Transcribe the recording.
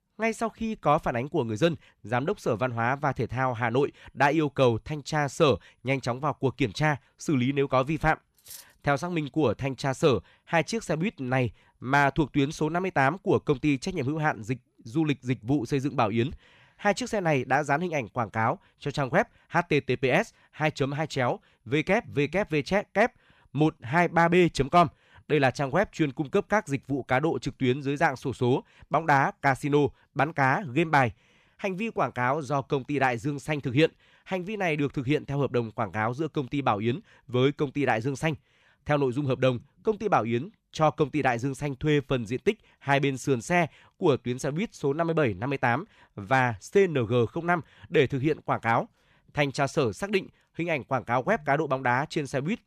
Ngay sau khi có phản ánh của người dân, Giám đốc Sở Văn hóa và Thể thao Hà Nội đã yêu cầu thanh tra sở nhanh chóng vào cuộc kiểm tra, xử lý nếu có vi phạm. Theo xác minh của thanh tra sở, hai chiếc xe buýt này mà thuộc tuyến số 58 của công ty trách nhiệm hữu hạn dịch du lịch dịch vụ xây dựng Bảo Yến. Hai chiếc xe này đã dán hình ảnh quảng cáo cho trang web https://2.2/vkvkvk123b.com. Đây là trang web chuyên cung cấp các dịch vụ cá độ trực tuyến dưới dạng sổ số, bóng đá, casino, bắn cá, game bài. Hành vi quảng cáo do công ty Đại Dương Xanh thực hiện. Hành vi này được thực hiện theo hợp đồng quảng cáo giữa công ty Bảo Yến với công ty Đại Dương Xanh. Theo nội dung hợp đồng, công ty Bảo Yến cho công ty Đại Dương Xanh thuê phần diện tích hai bên sườn xe của tuyến xe buýt số 57 58 và CNG05 để thực hiện quảng cáo. Thành tra sở xác định hình ảnh quảng cáo web cá độ bóng đá trên xe buýt